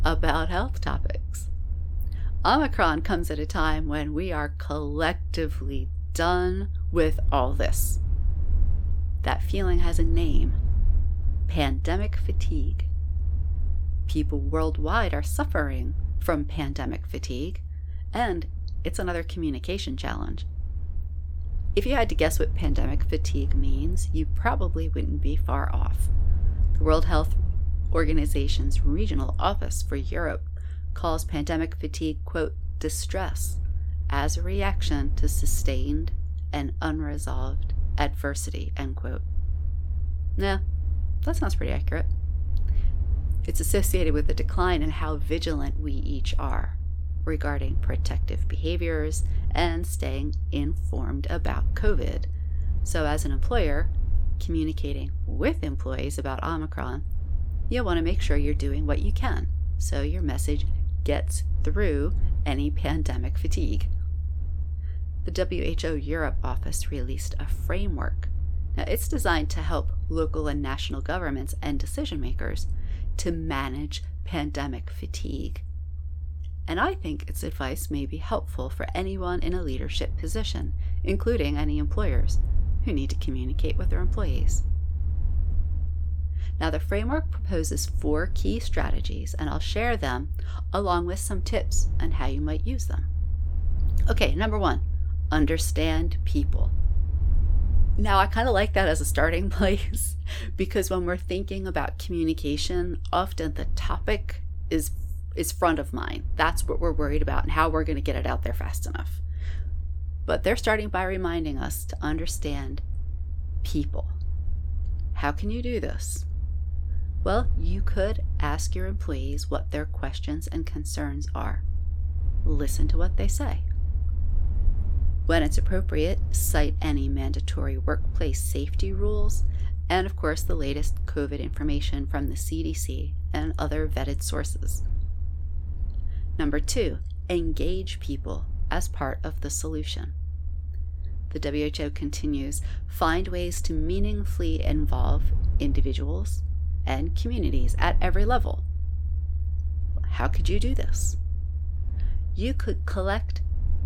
about health topics. Omicron comes at a time when we are collectively done with all this. That feeling has a name pandemic fatigue. People worldwide are suffering from pandemic fatigue and it's another communication challenge if you had to guess what pandemic fatigue means you probably wouldn't be far off the world health organization's regional office for europe calls pandemic fatigue quote distress as a reaction to sustained and unresolved adversity end quote now that sounds pretty accurate it's associated with a decline in how vigilant we each are regarding protective behaviors and staying informed about COVID. So, as an employer communicating with employees about Omicron, you'll want to make sure you're doing what you can so your message gets through any pandemic fatigue. The WHO Europe office released a framework. Now, it's designed to help local and national governments and decision makers to manage pandemic fatigue. And I think its advice may be helpful for anyone in a leadership position, including any employers who need to communicate with their employees. Now, the framework proposes four key strategies, and I'll share them along with some tips on how you might use them. Okay, number one, understand people. Now, I kind of like that as a starting place because when we're thinking about communication, often the topic is, is front of mind. That's what we're worried about and how we're going to get it out there fast enough. But they're starting by reminding us to understand people. How can you do this? Well, you could ask your employees what their questions and concerns are, listen to what they say when it's appropriate cite any mandatory workplace safety rules and of course the latest covid information from the cdc and other vetted sources number 2 engage people as part of the solution the who continues find ways to meaningfully involve individuals and communities at every level how could you do this you could collect